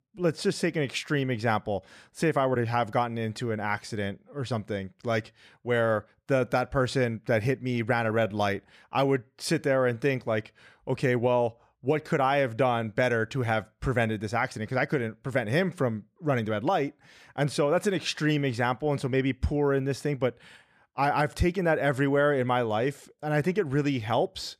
Let's just take an extreme example. Say if I were to have gotten into an accident or something, like where the that person that hit me ran a red light. I would sit there and think, like, okay, well, what could I have done better to have prevented this accident? Cause I couldn't prevent him from running the red light. And so that's an extreme example. And so maybe poor in this thing, but I, I've taken that everywhere in my life, and I think it really helps